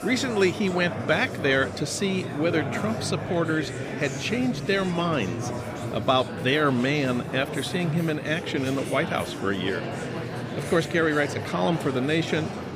Recently, he went back there to see whether Trump supporters had changed their minds about their man after seeing him in action in the White House for a year. Of course, Gary writes a column for The Nation.